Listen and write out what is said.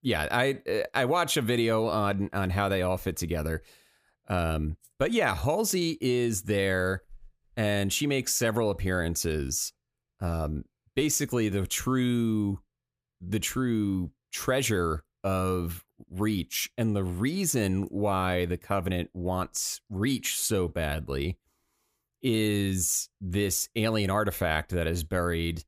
yeah. I I watch a video on on how they all fit together. Um, but yeah, Halsey is there, and she makes several appearances. Um. Basically, the true, the true treasure of Reach, and the reason why the Covenant wants Reach so badly, is this alien artifact that is buried,